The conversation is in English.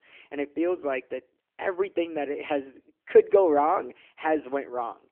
and it feels like that everything that it has could go wrong has went wrong